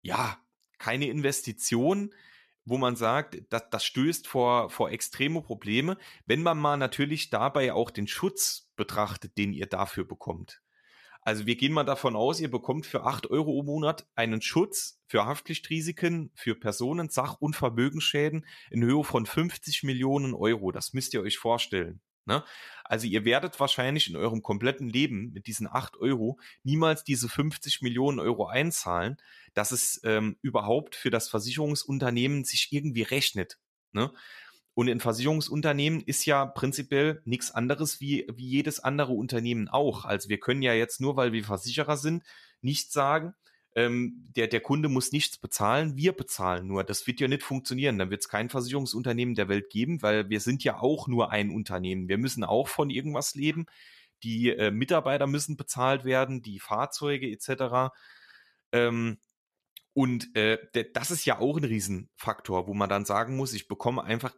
ja keine Investition wo man sagt dass das stößt vor vor extreme Probleme wenn man mal natürlich dabei auch den Schutz Betrachtet, den ihr dafür bekommt. Also, wir gehen mal davon aus, ihr bekommt für 8 Euro im Monat einen Schutz für Haftpflichtrisiken für Personen, Sach- und Vermögensschäden in Höhe von 50 Millionen Euro. Das müsst ihr euch vorstellen. Ne? Also ihr werdet wahrscheinlich in eurem kompletten Leben mit diesen 8 Euro niemals diese 50 Millionen Euro einzahlen, dass es ähm, überhaupt für das Versicherungsunternehmen sich irgendwie rechnet. Ne? Und ein Versicherungsunternehmen ist ja prinzipiell nichts anderes wie, wie jedes andere Unternehmen auch. Also wir können ja jetzt nur, weil wir Versicherer sind, nicht sagen, ähm, der, der Kunde muss nichts bezahlen, wir bezahlen nur. Das wird ja nicht funktionieren. Dann wird es kein Versicherungsunternehmen der Welt geben, weil wir sind ja auch nur ein Unternehmen. Wir müssen auch von irgendwas leben. Die äh, Mitarbeiter müssen bezahlt werden, die Fahrzeuge etc. Ähm, und äh, das ist ja auch ein Riesenfaktor, wo man dann sagen muss: Ich bekomme einfach